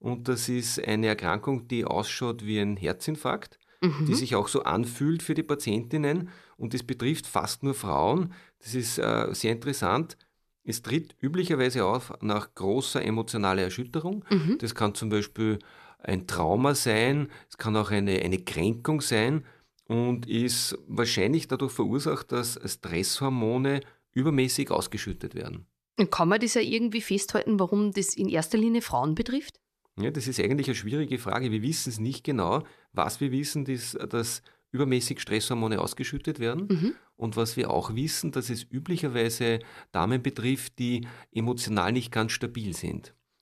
Und das ist eine Erkrankung, die ausschaut wie ein Herzinfarkt die mhm. sich auch so anfühlt für die Patientinnen und das betrifft fast nur Frauen. Das ist äh, sehr interessant. Es tritt üblicherweise auf nach großer emotionaler Erschütterung. Mhm. Das kann zum Beispiel ein Trauma sein, es kann auch eine, eine Kränkung sein und ist wahrscheinlich dadurch verursacht, dass Stresshormone übermäßig ausgeschüttet werden. Kann man das ja irgendwie festhalten, warum das in erster Linie Frauen betrifft? Ja, das ist eigentlich eine schwierige Frage. Wir wissen es nicht genau. Was wir wissen, ist, dass übermäßig Stresshormone ausgeschüttet werden. Mhm. Und was wir auch wissen, dass es üblicherweise Damen betrifft, die emotional nicht ganz stabil sind.